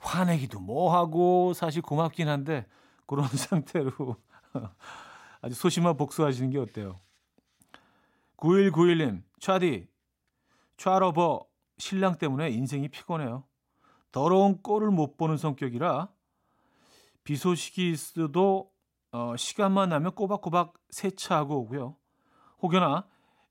화내기도 뭐 하고, 사실 고맙긴 한데, 그런 상태로 아주 소심한 복수하시는 게 어때요? 9191님, 차디, 차러버, 신랑 때문에 인생이 피곤해요. 더러운 꼴을 못 보는 성격이라, 비 소식이 있어도, 어, 시간만 나면 꼬박꼬박 세차하고 오고요. 혹여나,